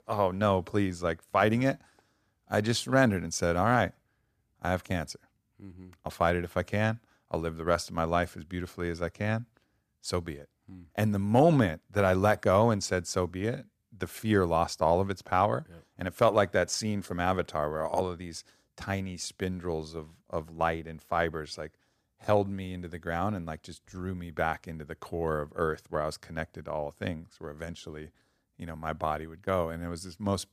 oh no, please, like fighting it, I just surrendered and said, all right, I have cancer. Mm-hmm. I'll fight it if I can. I'll live the rest of my life as beautifully as I can. So be it. Mm. And the moment that I let go and said, so be it, the fear lost all of its power, yes. and it felt like that scene from Avatar where all of these tiny spindles of of light and fibers like held me into the ground and like just drew me back into the core of earth where i was connected to all things where eventually you know my body would go and it was this most